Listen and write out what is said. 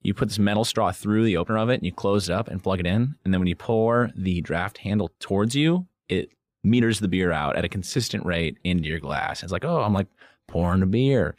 you put this metal straw through the opener of it, and you close it up and plug it in. And then when you pour the draft handle towards you. Meters the beer out at a consistent rate into your glass. It's like, oh, I'm like pouring a beer.